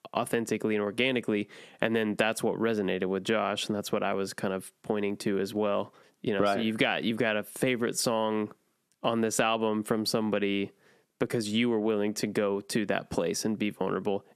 authentically and organically and then that's what resonated with Josh and that's what I was kind of pointing to as well you know right. so you've got you've got a favorite song on this album from somebody because you were willing to go to that place and be vulnerable